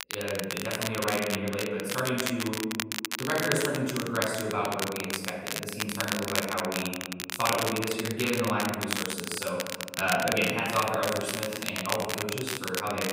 uh, definitely arriving a year late, but starting to the record is starting to regress to about where we expected it. This team is starting to look like how we thought it would be this year, given the lack of resources. So, uh, again, hats off to Arthur Smith and all the coaches for how they've